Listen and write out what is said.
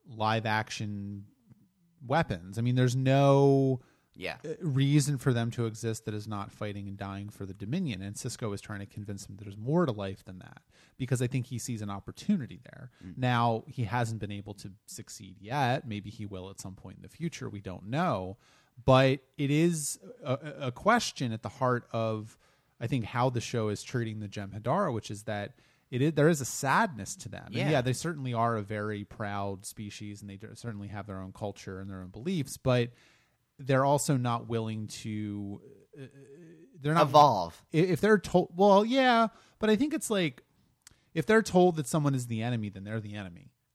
live action weapons. I mean, there's no. Yeah. Reason for them to exist that is not fighting and dying for the Dominion. And Cisco is trying to convince him that there's more to life than that because I think he sees an opportunity there. Mm. Now, he hasn't been able to succeed yet. Maybe he will at some point in the future. We don't know. But it is a, a question at the heart of, I think, how the show is treating the Gem Hadara, which is that it is, there is a sadness to them. Yeah. And yeah. They certainly are a very proud species and they do, certainly have their own culture and their own beliefs. But. They're also not willing to. They're not evolve. If they're told, well, yeah, but I think it's like, if they're told that someone is the enemy, then they're the enemy,